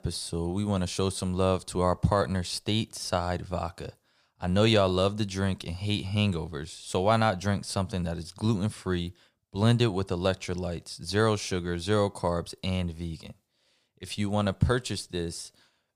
we want to show some love to our partner, Stateside Vodka. I know y'all love to drink and hate hangovers, so why not drink something that is gluten free, blended with electrolytes, zero sugar, zero carbs, and vegan? If you want to purchase this,